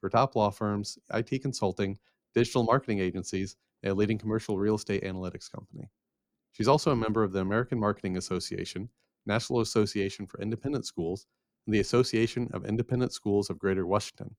top law firms it consulting digital marketing agencies and a leading commercial real estate analytics company she's also a member of the american marketing association national association for independent schools and the association of independent schools of greater washington